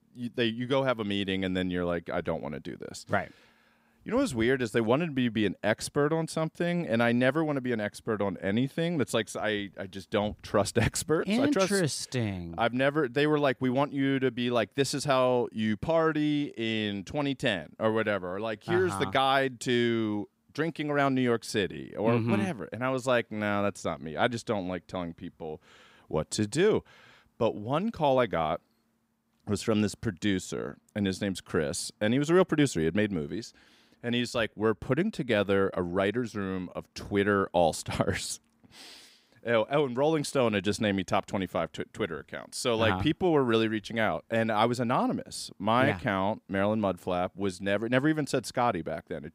you, they, you go have a meeting and then you're like, i don't want to do this, right? You know what's weird is they wanted me to be an expert on something and I never want to be an expert on anything that's like I, I just don't trust experts. Interesting. I trust, I've never they were like we want you to be like this is how you party in 2010 or whatever or like here's uh-huh. the guide to drinking around New York City or mm-hmm. whatever and I was like no nah, that's not me. I just don't like telling people what to do. But one call I got was from this producer and his name's Chris and he was a real producer. He had made movies. And he's like, we're putting together a writer's room of Twitter all stars. oh, and Rolling Stone had just named me top 25 tw- Twitter accounts. So, like, uh-huh. people were really reaching out. And I was anonymous. My yeah. account, Marilyn Mudflap, was never, never even said Scotty back then. It